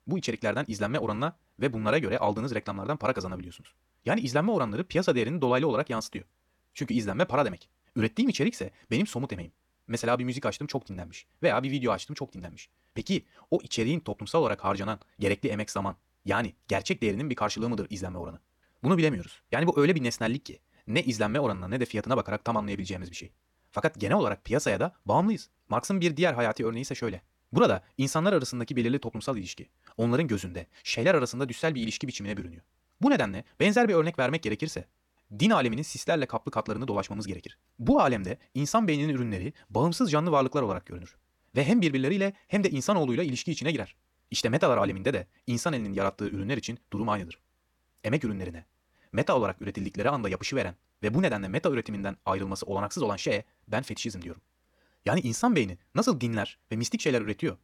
bu içeriklerden izlenme oranına ve bunlara göre aldığınız reklamlardan para kazanabiliyorsunuz. Yani izlenme oranları piyasa değerini dolaylı olarak yansıtıyor. Çünkü izlenme para demek. Ürettiğim içerik ise benim somut emeğim. Mesela bir müzik açtım çok dinlenmiş. Veya bir video açtım çok dinlenmiş. Peki o içeriğin toplumsal olarak harcanan gerekli emek zaman yani gerçek değerinin bir karşılığı mıdır izlenme oranı? Bunu bilemiyoruz. Yani bu öyle bir nesnellik ki ne izlenme oranına ne de fiyatına bakarak tam anlayabileceğimiz bir şey. Fakat genel olarak piyasaya da bağımlıyız. Marx'ın bir diğer hayati örneği ise şöyle. Burada insanlar arasındaki belirli toplumsal ilişki, onların gözünde, şeyler arasında düssel bir ilişki biçimine bürünüyor. Bu nedenle benzer bir örnek vermek gerekirse, din aleminin sislerle kaplı katlarını dolaşmamız gerekir. Bu alemde insan beyninin ürünleri bağımsız canlı varlıklar olarak görünür ve hem birbirleriyle hem de insanoğluyla ilişki içine girer. İşte metalar aleminde de insan elinin yarattığı ürünler için durum aynıdır. Emek ürünlerine meta olarak üretildikleri anda yapışı veren ve bu nedenle meta üretiminden ayrılması olanaksız olan şeye ben fetişizm diyorum. Yani insan beyni nasıl dinler ve mistik şeyler üretiyor